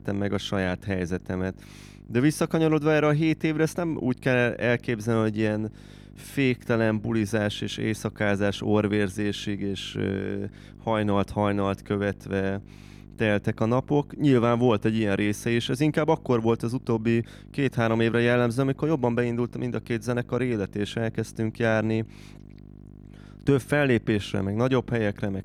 meg a saját helyzetemet. De visszakanyarodva erre a hét évre, ezt nem úgy kell elképzelni, hogy ilyen féktelen bulizás és éjszakázás orvérzésig, és hajnalt-hajnalt követve, Teltek a napok, nyilván volt egy ilyen része is, ez inkább akkor volt az utóbbi két-három évre jellemző, amikor jobban beindult mind a két zenekar életé, és elkezdtünk járni több fellépésre, meg nagyobb helyekre,